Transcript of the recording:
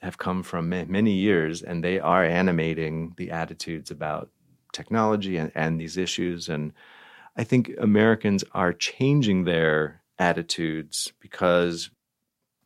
have come from ma- many years and they are animating the attitudes about technology and, and these issues and I think Americans are changing their attitudes because